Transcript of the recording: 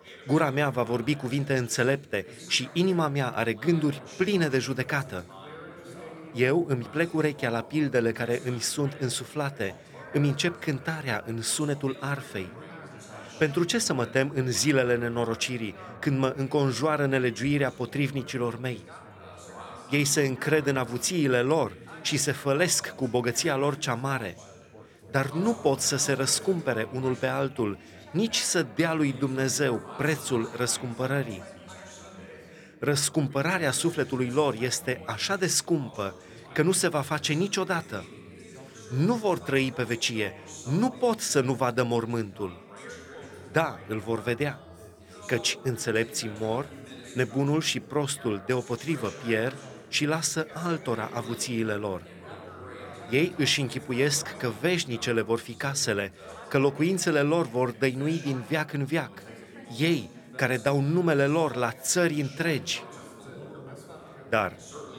Gura mea va vorbi cuvinte înțelepte și inima mea are gânduri pline de judecată. Eu îmi plec urechea la pildele care îmi sunt însuflate, îmi încep cântarea în sunetul arfei. Pentru ce să mă tem în zilele nenorocirii, când mă înconjoară nelegiuirea potrivnicilor mei? Ei se încred în avuțiile lor și se fălesc cu bogăția lor cea mare. Dar nu pot să se răscumpere unul pe altul, nici să dea lui Dumnezeu prețul răscumpărării. Răscumpărarea sufletului lor este așa de scumpă că nu se va face niciodată. Nu vor trăi pe vecie, nu pot să nu vadă mormântul. Da, îl vor vedea, căci înțelepții mor, nebunul și prostul deopotrivă pier și lasă altora avuțiile lor. Ei își închipuiesc că veșnicele vor fi casele, că locuințele lor vor dăinui din viac în viac, ei care dau numele lor la țări întregi. Dar